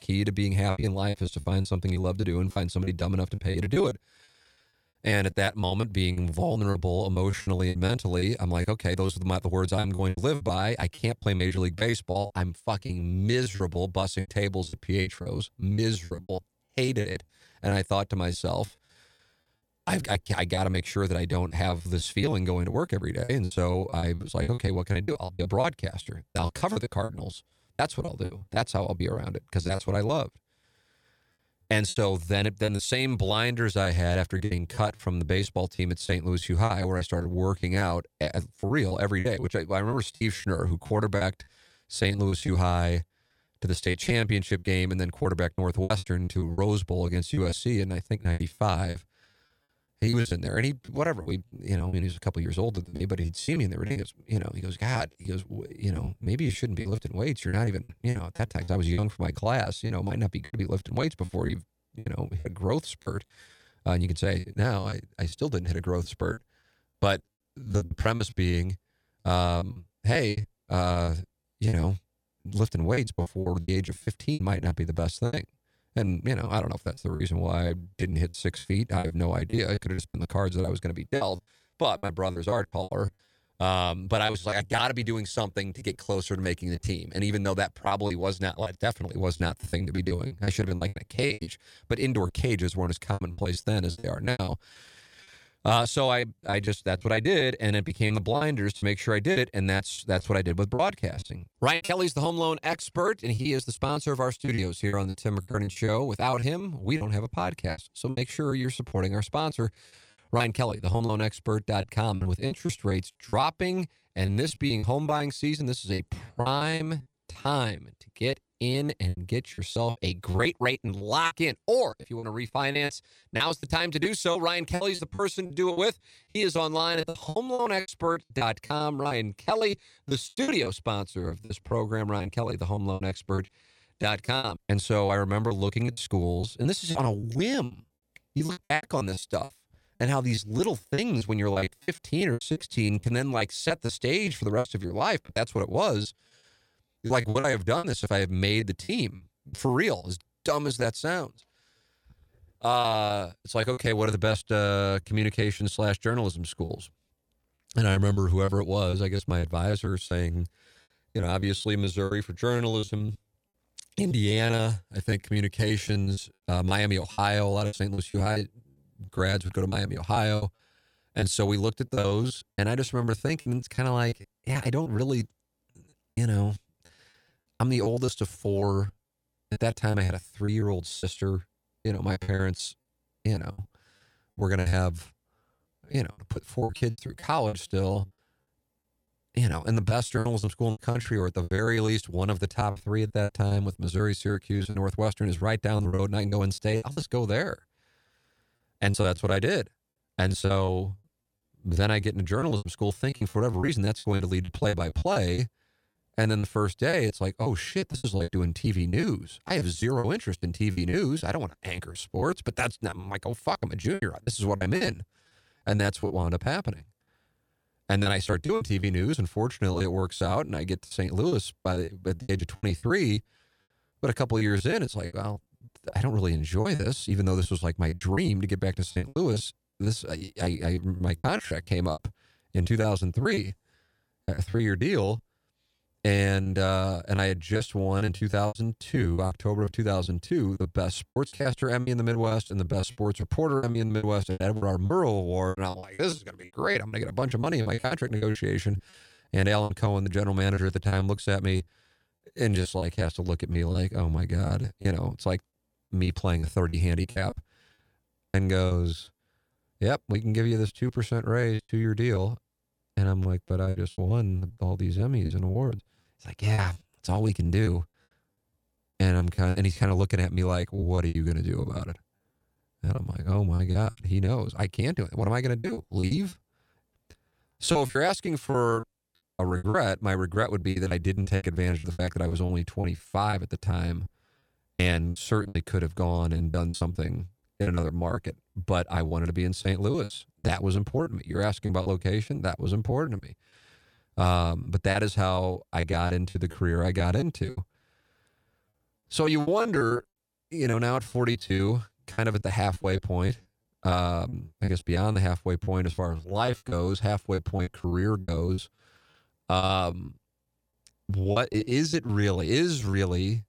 key to being happy in life is to find something you love to do and find somebody dumb enough to pay you to do it. And at that moment, being vulnerable emotionally and mentally, I'm like, okay, those are the, my, the words I'm going to live by. I can't play major league baseball. I'm fucking miserable, bussing tables at Pietros. Miserable. Hated it, and I thought to myself, "I've I, I got to make sure that I don't have this feeling going to work every day." And so I was like, "Okay, what can I do? I'll be a broadcaster. I'll cover the Cardinals. That's what I'll do. That's how I'll be around it because that's what I loved." And so then, it, then the same blinders I had after getting cut from the baseball team at St. Louis U. High, where I started working out at, for real every day, which I, I remember Steve Schnur who quarterbacked St. Louis U. High to the state championship game and then quarterback Northwestern to Rose bowl against USC. And I think 95, he was in there and he, whatever we, you know, I mean, he's a couple years older than me, but he'd see me in there. And he goes, you know, he goes, God, he goes, w- you know, maybe you shouldn't be lifting weights. You're not even, you know, at that time, cause I was young for my class, you know, it might not be good to be lifting weights before you've, you know, hit a growth spurt. Uh, and you can say now I, I still didn't hit a growth spurt, but the, the premise being, um, Hey, uh, you know, Lifting weights before the age of 15 might not be the best thing. And, you know, I don't know if that's the reason why I didn't hit six feet. I have no idea. It could have just been the cards that I was going to be dealt, but my brothers are taller. Um, but I was just like, I got to be doing something to get closer to making the team. And even though that probably was not, well, definitely was not the thing to be doing. I should have been like in a cage, but indoor cages weren't as commonplace then as they are now. Uh, so I I just that's what I did, and it became the blinders to make sure I did it, and that's that's what I did with broadcasting. Ryan Kelly's the Home Loan Expert, and he is the sponsor of our studios here on the Tim McKernan show. Without him, we don't have a podcast. So make sure you're supporting our sponsor, Ryan Kelly, the loan loanexpert.com. And with interest rates dropping and this being home buying season, this is a prime time to get in and get yourself a great rate and lock in or if you want to refinance now's the time to do so ryan kelly's the person to do it with he is online at homeloneexpert.com. ryan kelly the studio sponsor of this program ryan kelly thehometoexpert.com and so i remember looking at schools and this is on a whim you look back on this stuff and how these little things when you're like 15 or 16 can then like set the stage for the rest of your life but that's what it was like, would i have done this if i had made the team? for real, as dumb as that sounds. Uh, it's like, okay, what are the best uh, communication slash journalism schools? and i remember whoever it was, i guess my advisor, saying, you know, obviously missouri for journalism. indiana, i think communications. Uh, miami ohio, a lot of st. louis high grads would go to miami ohio. and so we looked at those. and i just remember thinking, it's kind of like, yeah, i don't really, you know, i'm the oldest of four at that time i had a three-year-old sister you know my parents you know were going to have you know to put four kids through college still you know in the best journalism school in the country or at the very least one of the top three at that time with missouri syracuse and northwestern is right down the road and i can go in state i'll just go there and so that's what i did and so then i get into journalism school thinking for whatever reason that's going to lead to play-by-play and then the first day it's like, oh shit, this is like doing TV news. I have zero interest in TV news. I don't want to anchor sports but that's not'm like oh fuck I'm a junior this is what I'm in. And that's what wound up happening. And then I start doing TV news and fortunately it works out and I get to St. Louis by the, at the age of 23. but a couple of years in it's like well I don't really enjoy this even though this was like my dream to get back to St. Louis this I, I, I my contract came up in 2003 a three-year deal. And uh and I had just won in two thousand two, October of two thousand two, the best sportscaster Emmy in the Midwest and the best sports reporter Emmy in the Midwest and an Edward R. Murrow award, and I'm like, this is gonna be great. I'm gonna get a bunch of money in my contract negotiation. And Alan Cohen, the general manager at the time, looks at me and just like has to look at me like, oh my God. You know, it's like me playing a 30 handicap and goes, Yep, we can give you this two percent raise to your deal and I'm like, but I just won all these Emmys and awards. He's like, yeah, it's all we can do. And I'm kind of, and he's kind of looking at me like, what are you gonna do about it? And I'm like, oh my God, he knows I can't do it. What am I gonna do? Leave? So if you're asking for a regret, my regret would be that I didn't take advantage of the fact that I was only 25 at the time and certainly could have gone and done something in another market. But I wanted to be in St. Louis. That was important to me. You're asking about location, that was important to me. Um, but that is how I got into the career I got into. So you wonder, you know, now at forty-two, kind of at the halfway point, um, I guess beyond the halfway point as far as life goes, halfway point career goes. Um, what is it really? Is really